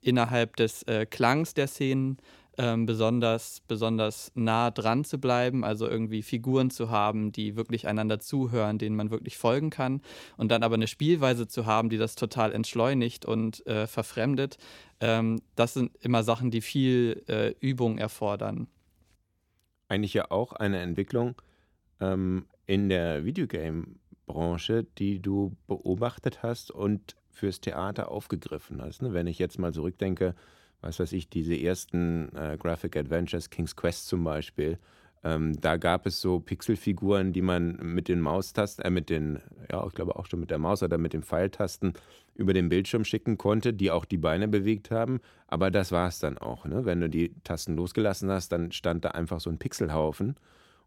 innerhalb des äh, Klangs der Szenen ähm, besonders, besonders nah dran zu bleiben, also irgendwie Figuren zu haben, die wirklich einander zuhören, denen man wirklich folgen kann, und dann aber eine Spielweise zu haben, die das total entschleunigt und äh, verfremdet, ähm, das sind immer Sachen, die viel äh, Übung erfordern. Eigentlich ja auch eine Entwicklung ähm, in der Videogame. Branche, die du beobachtet hast und fürs Theater aufgegriffen hast. Wenn ich jetzt mal zurückdenke, was weiß ich, diese ersten äh, Graphic Adventures, King's Quest zum Beispiel, ähm, da gab es so Pixelfiguren, die man mit den Maustasten, äh, mit den, ja, ich glaube auch schon mit der Maus oder mit den Pfeiltasten über den Bildschirm schicken konnte, die auch die Beine bewegt haben. Aber das war es dann auch, ne? wenn du die Tasten losgelassen hast, dann stand da einfach so ein Pixelhaufen.